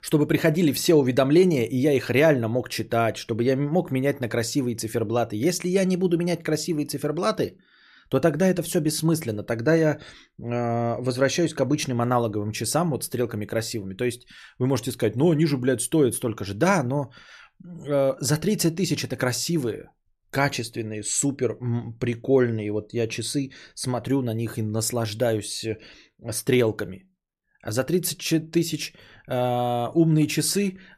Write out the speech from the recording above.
чтобы приходили все уведомления и я их реально мог читать, чтобы я мог менять на красивые циферблаты. Если я не буду менять красивые циферблаты, то тогда это все бессмысленно. Тогда я э, возвращаюсь к обычным аналоговым часам, вот стрелками красивыми. То есть вы можете сказать, ну они же блядь стоят столько же. Да, но э, за 30 тысяч это красивые, качественные, супер прикольные. Вот я часы смотрю на них и наслаждаюсь стрелками. За 30 тысяч э, умные часы